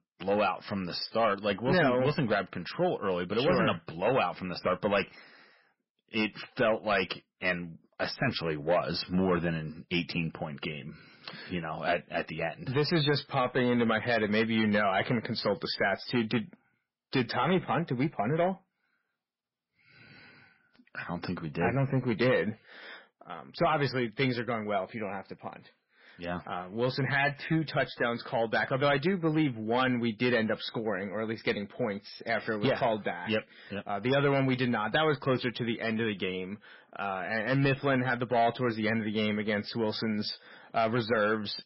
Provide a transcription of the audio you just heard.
blowout from the start like wilson no. wilson grabbed control early but it sure. wasn't a blowout from the start but like it felt like and essentially was more than an 18 point game you know at, at the end this is just popping into my head and maybe you know i can consult the stats too did did tommy punt did we punt at all i don't think we did i don't think we did um, so obviously things are going well if you don't have to punt yeah, uh, Wilson had two touchdowns called back. Although I do believe one we did end up scoring, or at least getting points after it was yeah. called back. Yep. yep. Uh, the other one we did not. That was closer to the end of the game. Uh, and, and Mifflin had the ball towards the end of the game against Wilson's uh, reserves